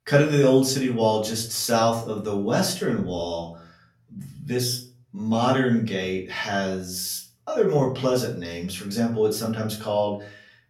Cut into the old city wall just south of the Western Wall, this modern gate has other more pleasant names. For example, it's sometimes called